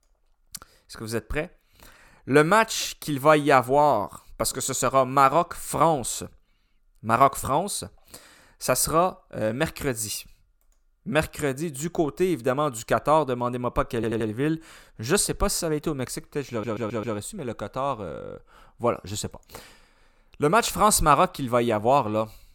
est-ce que vous êtes prêts? Le match qu'il va y avoir, parce que ce sera Maroc-France, Maroc-France, ça sera euh, mercredi. Mercredi du côté, évidemment, du Qatar, demandez-moi pas quelle ville. Je ne sais pas si ça avait été au Mexique, peut-être que je l'aurais su, mais le Qatar, euh, voilà, je ne sais pas. Le match France-Maroc qu'il va y avoir, là,